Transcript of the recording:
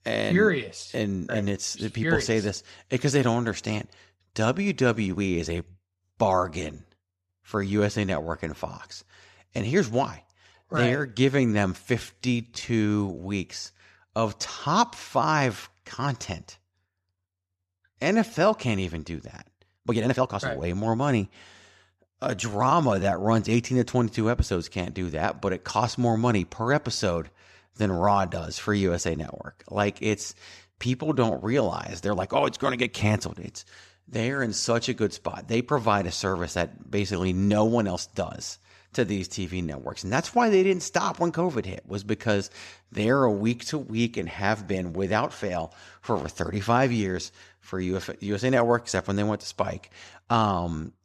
and, furious, and right. and it's the people furious. say this because they don't understand WWE is a bargain for USA Network and Fox, and here's why: right. they are giving them 52 weeks of top five content. NFL can't even do that. But yet, NFL costs right. way more money. A drama that runs 18 to 22 episodes can't do that, but it costs more money per episode than Raw does for USA Network. Like, it's people don't realize they're like, oh, it's going to get canceled. It's, they're in such a good spot. They provide a service that basically no one else does. To these TV networks. And that's why they didn't stop when COVID hit was because they are a week to week and have been without fail for over 35 years for Uf- USA network, except when they went to spike. Um,